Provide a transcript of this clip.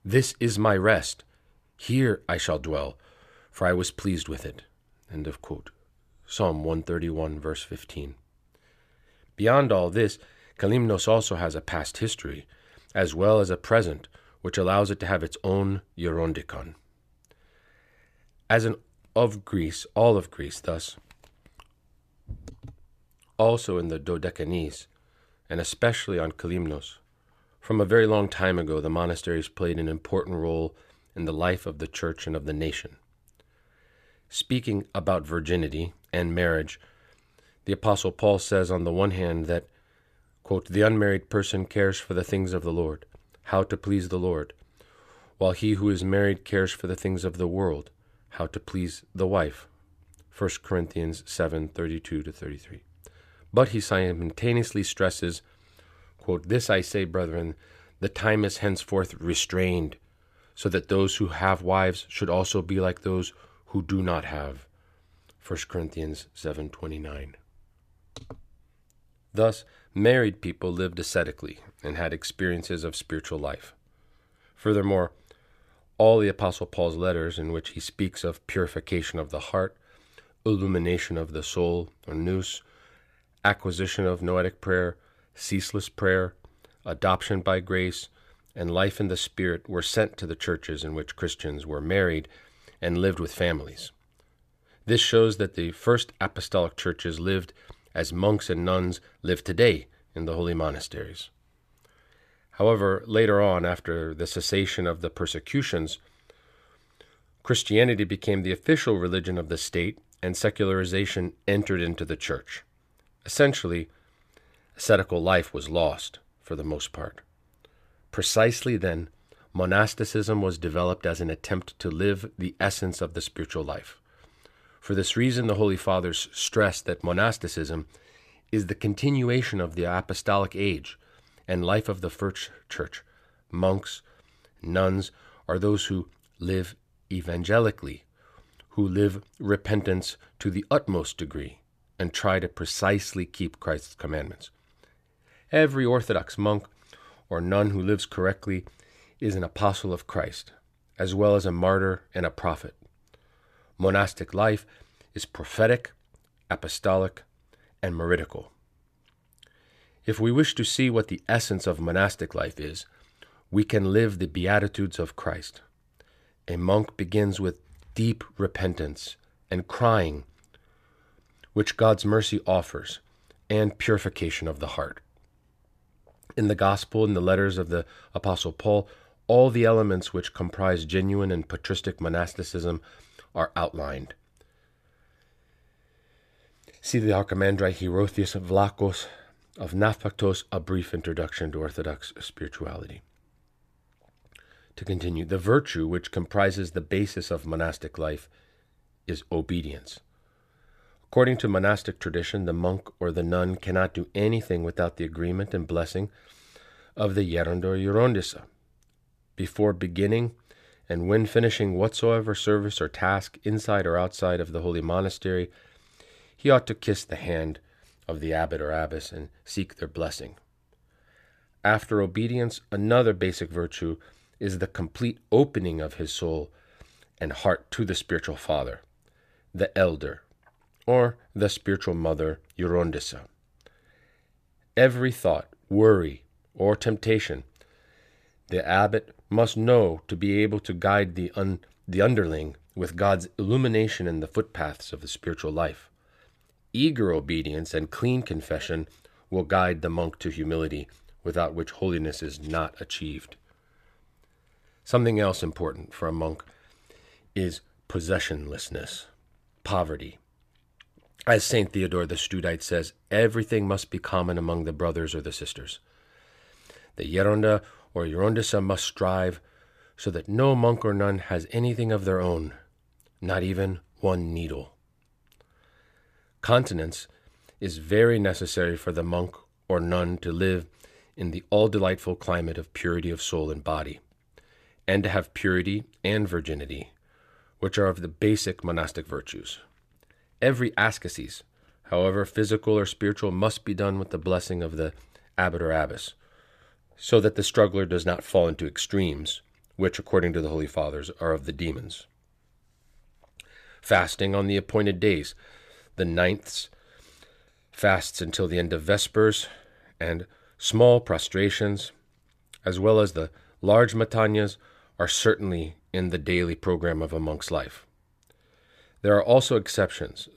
this is my rest, here I shall dwell, for I was pleased with it, end of quote. Psalm 131, verse 15. Beyond all this, Kalimnos also has a past history, as well as a present, which allows it to have its own Eurondikon. As an of Greece, all of Greece, thus, also in the Dodecanese, and especially on Kalymnos, from a very long time ago, the monasteries played an important role in the life of the church and of the nation. Speaking about virginity and marriage, the Apostle Paul says, on the one hand, that quote, the unmarried person cares for the things of the Lord, how to please the Lord, while he who is married cares for the things of the world. How to please the wife 1 corinthians seven thirty two 32 thirty three but he simultaneously stresses, quote, this I say, brethren, the time is henceforth restrained, so that those who have wives should also be like those who do not have first corinthians seven twenty nine Thus, married people lived ascetically and had experiences of spiritual life. furthermore, all the Apostle Paul's letters in which he speaks of purification of the heart, illumination of the soul or noose, acquisition of noetic prayer, ceaseless prayer, adoption by grace, and life in the spirit were sent to the churches in which Christians were married and lived with families. This shows that the first apostolic churches lived as monks and nuns live today in the holy monasteries. However, later on, after the cessation of the persecutions, Christianity became the official religion of the state and secularization entered into the church. Essentially, ascetical life was lost for the most part. Precisely then, monasticism was developed as an attempt to live the essence of the spiritual life. For this reason, the Holy Fathers stressed that monasticism is the continuation of the Apostolic Age. And life of the first church. Monks, nuns are those who live evangelically, who live repentance to the utmost degree, and try to precisely keep Christ's commandments. Every Orthodox monk or nun who lives correctly is an apostle of Christ, as well as a martyr and a prophet. Monastic life is prophetic, apostolic, and meridical. If we wish to see what the essence of monastic life is, we can live the Beatitudes of Christ. A monk begins with deep repentance and crying, which God's mercy offers, and purification of the heart. In the Gospel, in the letters of the Apostle Paul, all the elements which comprise genuine and patristic monasticism are outlined. See the Archimandrite Hierotheus of Vlachos, of Nafpaktos, a brief introduction to orthodox spirituality. To continue, the virtue which comprises the basis of monastic life is obedience. According to monastic tradition, the monk or the nun cannot do anything without the agreement and blessing of the Yerund or Yerundisa. Before beginning and when finishing whatsoever service or task inside or outside of the holy monastery, he ought to kiss the hand. Of the abbot or abbess and seek their blessing. After obedience, another basic virtue is the complete opening of his soul and heart to the spiritual father, the elder, or the spiritual mother, Eurondisa. Every thought, worry, or temptation the abbot must know to be able to guide the, un, the underling with God's illumination in the footpaths of the spiritual life. Eager obedience and clean confession will guide the monk to humility, without which holiness is not achieved. Something else important for a monk is possessionlessness, poverty. As St. Theodore the Studite says, everything must be common among the brothers or the sisters. The Yeronda or Yerondisa must strive so that no monk or nun has anything of their own, not even one needle continence is very necessary for the monk or nun to live in the all delightful climate of purity of soul and body and to have purity and virginity which are of the basic monastic virtues every asceticism however physical or spiritual must be done with the blessing of the abbot or abbess so that the struggler does not fall into extremes which according to the holy fathers are of the demons fasting on the appointed days the ninths, fasts until the end of vespers, and small prostrations, as well as the large matanyas, are certainly in the daily program of a monk's life. There are also exceptions,